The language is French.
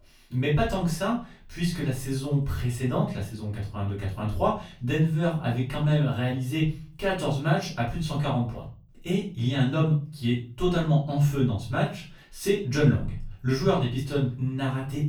mais pas tant que ça, puisque la saison précédente, la saison 82-83, Denver avait quand même réalisé 14 matchs à plus de 140 points. Et il y a un homme qui est totalement en feu dans ce match, c'est John Long. Le joueur des pistons n'a raté